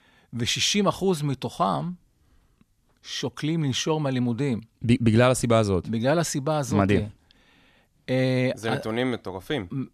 ו-60% מתוכם, שוקלים לנשור מהלימודים. ب- בגלל הסיבה הזאת. בגלל הסיבה הזאת. מדהים. אה, זה נתונים אה, מטורפים.